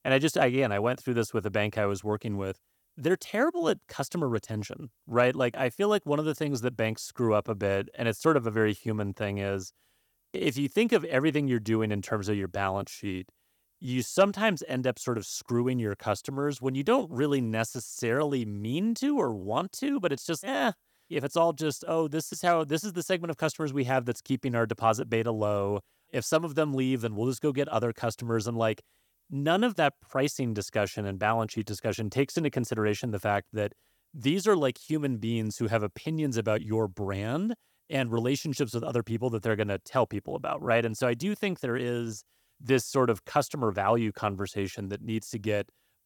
and i just again i went through this with a bank i was working with they're terrible at customer retention right like i feel like one of the things that banks screw up a bit and it's sort of a very human thing is if you think of everything you're doing in terms of your balance sheet you sometimes end up sort of screwing your customers when you don't really necessarily mean to or want to, but it's just, eh. If it's all just, oh, this is how, this is the segment of customers we have that's keeping our deposit beta low. If some of them leave, then we'll just go get other customers. And like, none of that pricing discussion and balance sheet discussion takes into consideration the fact that these are like human beings who have opinions about your brand and relationships with other people that they're going to tell people about. Right. And so I do think there is this sort of customer value conversation that needs to get